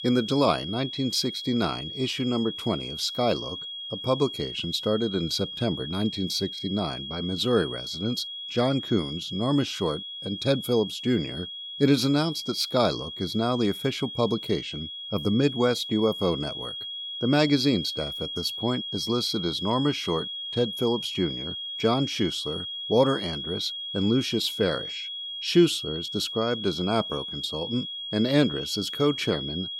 In the July nineteen sixty nine, issue number twenty of Skylook, a publication started in September nineteen sixty nine by Missouri residents, John Coons, Norma Short, and Ted Phillips Jr., it is announced that Skylook is now the official publication of the Midwest UFO network. The magazine staff at this point is listed as Norma Short, Ted Phillips Jr., John Schusler, Walter Andrus, and Lucius Farish. Schusler is described as an Apro consultant and Andrus is co-chairman